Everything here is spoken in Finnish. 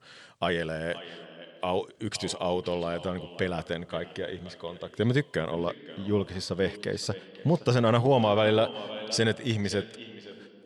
ajelee au- yksityisautolla ja niin peläten kaikkia ihmiskontakteja. Mä tykkään olla julkisissa vehkeissä, mutta sen aina huomaa välillä sen, että ihmiset